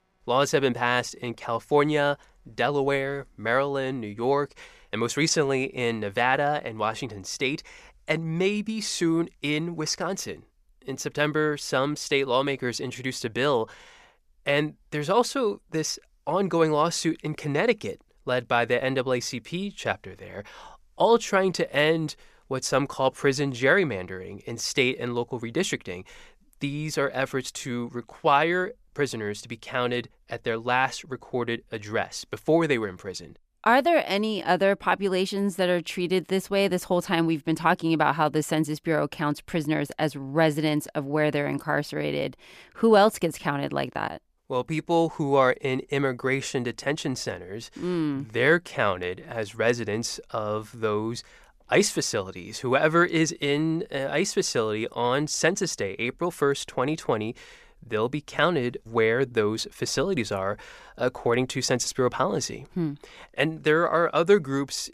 Laws have been passed in California, Delaware, Maryland, New York, and most recently in Nevada and Washington state, and maybe soon in Wisconsin. In September, some state lawmakers introduced a bill. And there's also this ongoing lawsuit in Connecticut led by the NAACP chapter there, all trying to end what some call prison gerrymandering in state and local redistricting. These are efforts to require prisoners to be counted at their last recorded address before they were imprisoned. Are there any other populations that are treated this way this whole time we've been talking about how the Census Bureau counts prisoners as residents of where they're incarcerated. Who else gets counted like that? Well, people who are in immigration detention centers, mm. they're counted as residents of those ICE facilities. Whoever is in an ICE facility on Census Day, April 1st, 2020, they'll be counted where those facilities are according to Census Bureau policy. Mm. And there are other groups